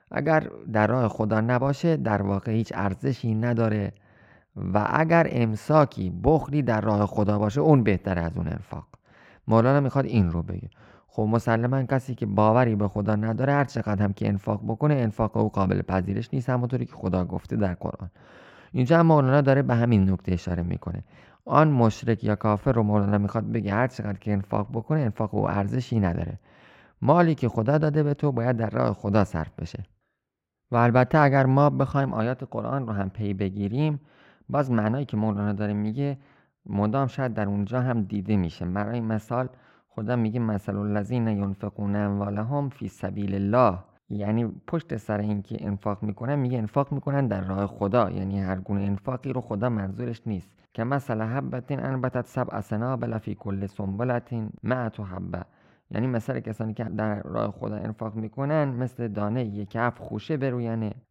اگر در راه خدا نباشه در واقع هیچ ارزشی نداره و اگر امساکی بخلی در راه خدا باشه اون بهتر از اون انفاق مولانا میخواد این رو بگه خب مسلما کسی که باوری به خدا نداره هر چقدر هم که انفاق بکنه انفاق او قابل پذیرش نیست همونطوری که خدا گفته در قرآن اینجا هم مولانا داره به همین نکته اشاره میکنه آن مشرک یا کافر رو مولانا میخواد بگه هر چقدر که انفاق بکنه انفاق او ارزشی نداره مالی که خدا داده به تو باید در راه خدا صرف بشه و البته اگر ما بخوایم آیات قرآن رو هم پی بگیریم باز معنایی که مولانا داره میگه مدام شاید در اونجا هم دیده میشه برای مثال خدا میگه مثل الذین ينفقون اموالهم فی سبیل الله یعنی پشت سر اینکه انفاق میکنن میگه انفاق میکنن در راه خدا یعنی هر گونه انفاقی رو خدا منظورش نیست که مثلا حبتین انبتت سبع سنا فی کل سنبلت یعنی مثل کسانی که در راه خدا انفاق میکنن مثل دانه یک هفت خوشه برویانه